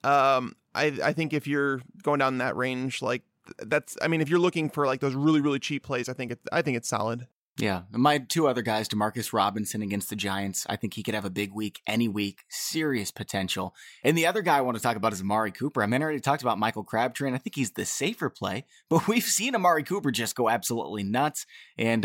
I, I think if you're going down that range, like that's I mean, if you're looking for like those really really cheap plays, I think it, I think it's solid. Yeah, my two other guys, Demarcus Robinson against the Giants, I think he could have a big week any week, serious potential. And the other guy I want to talk about is Amari Cooper. I mean, I already talked about Michael Crabtree, and I think he's the safer play, but we've seen Amari Cooper just go absolutely nuts,